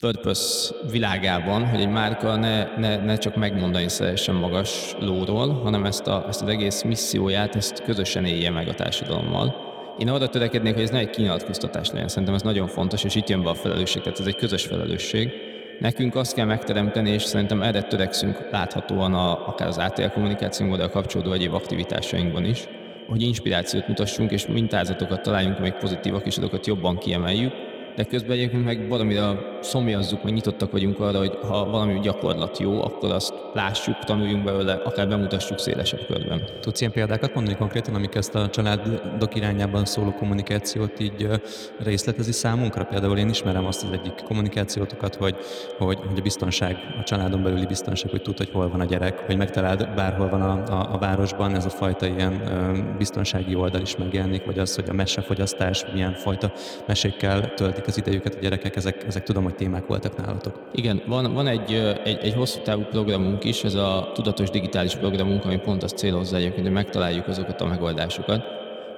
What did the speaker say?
világában, hogy egy márka ne, ne, ne csak megmondani szeresen magas lóról, hanem ezt, a, ezt az egész misszióját, ezt közösen élje meg a társadalommal. Én arra törekednék, hogy ez ne egy kinyilatkoztatás legyen, szerintem ez nagyon fontos, és itt jön be a felelősség, tehát ez egy közös felelősség. Nekünk azt kell megteremteni, és szerintem erre törekszünk láthatóan a, akár az átél kommunikációban, de a kapcsolódó egyéb aktivitásainkban is, hogy inspirációt mutassunk, és mintázatokat találjunk, amik pozitívak, és azokat jobban kiemeljük, de közben egyébként meg valamire a szomjazzuk, meg nyitottak vagyunk arra, hogy ha valami gyakorlat jó, akkor azt lássuk, tanuljunk belőle, akár bemutassuk szélesebb körben. Tudsz ilyen példákat mondani konkrétan, amik ezt a családok irányában szóló kommunikációt így részletezi számunkra? Például én ismerem azt az egyik kommunikációtokat, hogy, hogy, hogy a biztonság, a családon belüli biztonság, hogy tud, hogy hol van a gyerek, hogy megtalál bárhol van a, a, a, városban, ez a fajta ilyen biztonsági oldal is megjelenik, vagy az, hogy a mesefogyasztás, milyen fajta mesékkel töltik az idejüket a gyerekek, ezek, ezek tudom, hogy témák voltak nálatok. Igen, van, van egy, egy, egy, hosszú távú programunk is, ez a tudatos digitális programunk, ami pont azt célozza egyébként, hogy megtaláljuk azokat a megoldásokat,